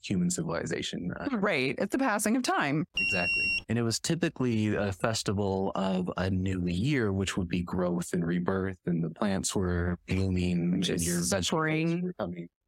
human civilization right? right it's the passing of time exactly and it was typically a festival of a new year which would be growth and rebirth and the plants were blooming which is coming.